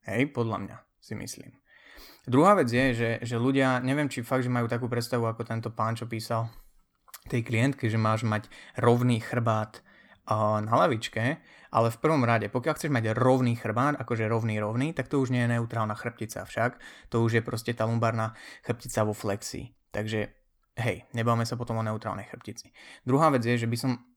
hej, podľa mňa, si myslím. Druhá vec je, že, že ľudia, neviem, či fakt, že majú takú predstavu, ako tento pán, čo písal tej klientky, že máš mať rovný chrbát uh, na lavičke, ale v prvom rade, pokiaľ chceš mať rovný chrbát, akože rovný, rovný, tak to už nie je neutrálna chrbtica však, to už je proste tá lumbárna chrbtica vo flexi, takže hej, nebáme sa potom o neutrálnej chrbtici. Druhá vec je, že by som